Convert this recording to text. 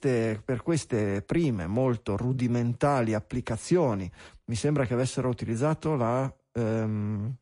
per queste prime, molto rudimentali applicazioni, mi sembra che avessero utilizzato la, um,